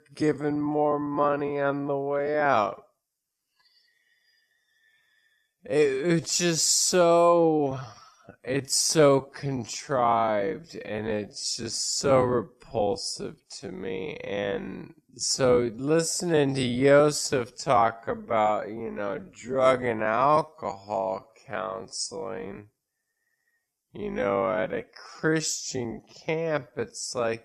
giving more money on the way out. It, it's just so it's so contrived and it's just so repulsive to me. And so listening to Yosef talk about you know drug and alcohol counseling, you know, at a Christian camp, it's